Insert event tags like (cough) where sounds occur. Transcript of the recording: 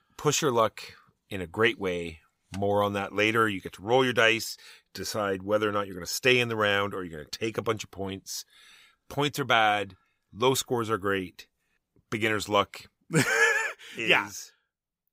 push your luck in a great way. More on that later. You get to roll your dice, decide whether or not you're going to stay in the round or you're going to take a bunch of points. Points are bad, low scores are great, beginner's luck, (laughs) yeah.